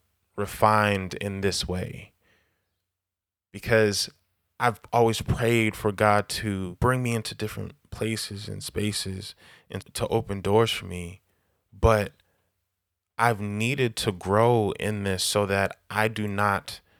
refined in this way because i've always prayed for god to bring me into different places and spaces and to open doors for me but i've needed to grow in this so that i do not